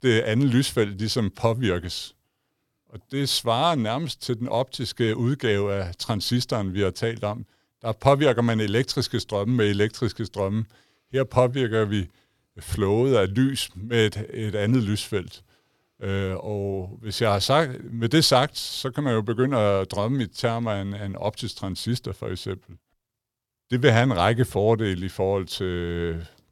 andet lysfelt ligesom påvirkes. Og det svarer nærmest til den optiske udgave af transistoren, vi har talt om. Der påvirker man elektriske strømme med elektriske strømme. Her påvirker vi flowet af lys med et, et andet lysfelt. Uh, og hvis jeg har sagt, med det sagt, så kan man jo begynde at drømme i termer af en, en optisk transistor for eksempel. Det vil have en række fordele i forhold til